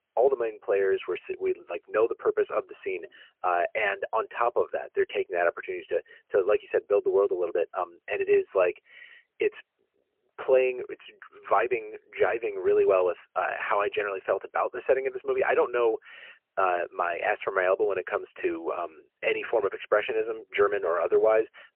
All the main players, we're, we like know the purpose of the scene, mm-hmm. uh, and on top of that, they're taking that opportunity to to like you said, build the world a little bit. Um, and it is like it's playing, it's vibing, jiving really well with uh, how I generally felt about the setting of this movie. I don't know. Uh, my ass for my elbow when it comes to um any form of expressionism, German or otherwise.